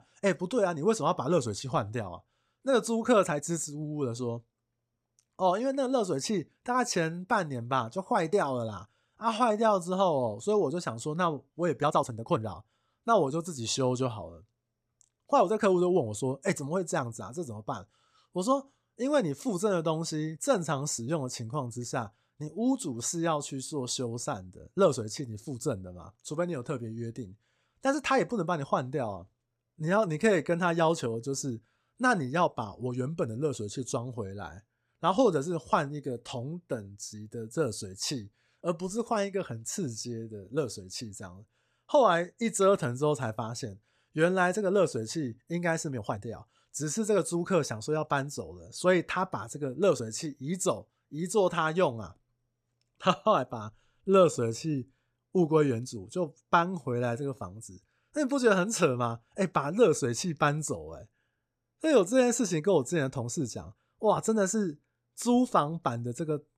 、欸，不对啊，你为什么要把热水器换掉啊？那个租客才支支吾吾的说：“哦，因为那个热水器大概前半年吧就坏掉了啦。啊，坏掉之后哦、喔，所以我就想说，那我也不要造成你的困扰，那我就自己修就好了。”后来我这客户就问我说：“哎、欸，怎么会这样子啊？这怎么办？”我说：“因为你附证的东西，正常使用的情况之下，你屋主是要去做修缮的，热水器你附证的嘛，除非你有特别约定。”但是他也不能帮你换掉啊！你要，你可以跟他要求，就是那你要把我原本的热水器装回来，然后或者是换一个同等级的热水器，而不是换一个很次阶的热水器这样。后来一折腾之后，才发现原来这个热水器应该是没有换掉，只是这个租客想说要搬走了，所以他把这个热水器移走，移做他用啊。他后来把热水器物归原主，就搬回来这个房子。那你不觉得很扯吗？哎、欸，把热水器搬走、欸，哎，那有这件事情跟我之前的同事讲，哇，真的是租房版的这个